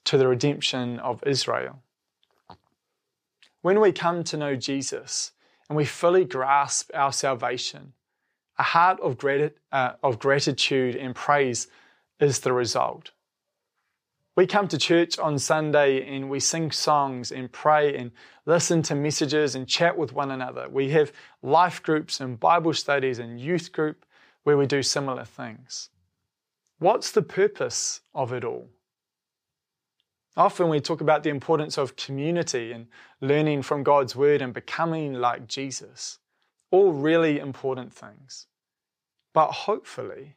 to the redemption of Israel. When we come to know Jesus and we fully grasp our salvation, a heart of, grat- uh, of gratitude and praise is the result. We come to church on Sunday and we sing songs and pray and listen to messages and chat with one another. We have life groups and Bible studies and youth group where we do similar things. What's the purpose of it all? Often we talk about the importance of community and learning from God's word and becoming like Jesus. All really important things. But hopefully